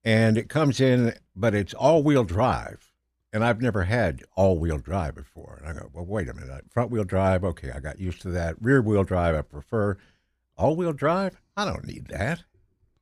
and it comes in, but it's all wheel drive, and I've never had all wheel drive before. And I go, well, wait a minute, front wheel drive, okay, I got used to that. Rear wheel drive, I prefer. All wheel drive, I don't need that.